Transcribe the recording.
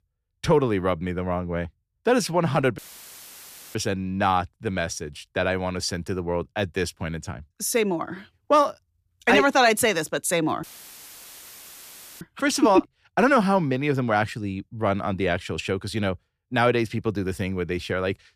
totally rubbed me the wrong way. That is 100% not the message that I want to send to the world at this point in time. Say more. Well, I, I never thought I'd say this, but say more. First of all, I don't know how many of them were actually run on the actual show. Because, you know, nowadays people do the thing where they share like